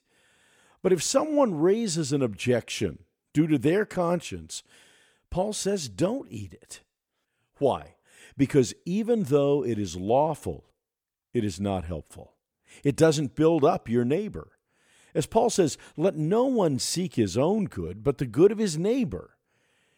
But if someone raises an objection due to their conscience, Paul says don't eat it. Why? Because even though it is lawful, it is not helpful. It doesn't build up your neighbor. As Paul says, let no one seek his own good, but the good of his neighbor.